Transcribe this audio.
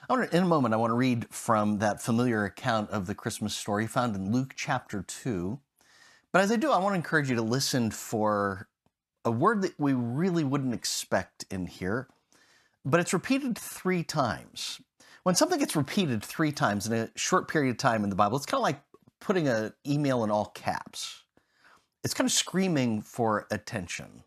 I want to, in a moment, I want to read from that familiar account of the Christmas story found in Luke chapter 2. But as I do, I want to encourage you to listen for a word that we really wouldn't expect in here, but it's repeated three times. When something gets repeated three times in a short period of time in the Bible, it's kind of like putting an email in all caps, it's kind of screaming for attention.